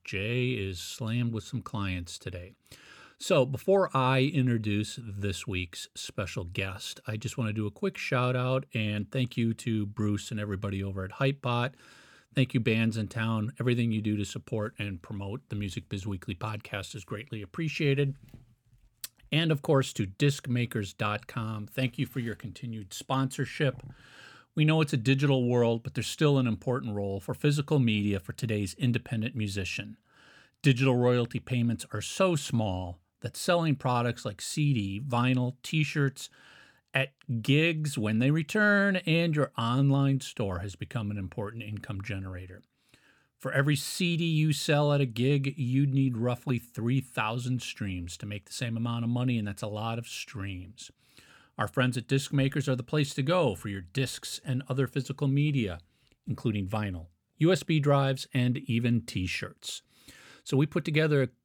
Jay is slammed with some clients today. So, before I introduce this week's special guest, I just want to do a quick shout out and thank you to Bruce and everybody over at Hypebot, Thank You Bands in Town. Everything you do to support and promote the Music Biz Weekly podcast is greatly appreciated. And of course, to DiscMakers.com. Thank you for your continued sponsorship. We know it's a digital world, but there's still an important role for physical media for today's independent musician. Digital royalty payments are so small that selling products like CD, vinyl, T shirts at gigs when they return and your online store has become an important income generator. For every CD you sell at a gig, you'd need roughly 3,000 streams to make the same amount of money, and that's a lot of streams. Our friends at Disc Makers are the place to go for your discs and other physical media, including vinyl, USB drives, and even t shirts. So we put together a